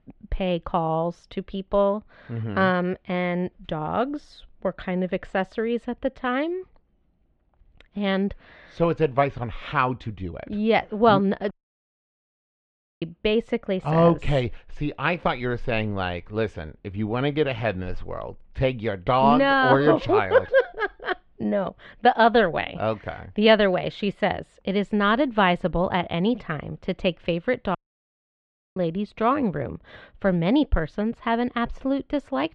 pay calls to people mm-hmm. um and dogs. Were kind of accessories at the time. And so it's advice on how to do it. Yeah. Well, basically says. Okay. See, I thought you were saying, like, listen, if you want to get ahead in this world, take your dog no. or your child. No. The other way. Okay. The other way, she says, it is not advisable at any time to take favorite dogs lady's drawing room, for many persons have an absolute